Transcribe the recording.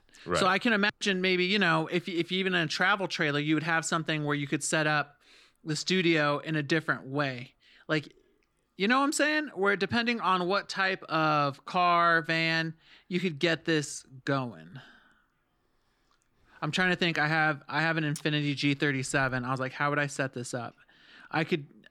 Right. So I can imagine maybe you know if if even in a travel trailer you would have something where you could set up the studio in a different way, like you know what I'm saying? Where depending on what type of car van you could get this going. I'm trying to think. I have I have an Infinity G37. I was like, how would I set this up? I could.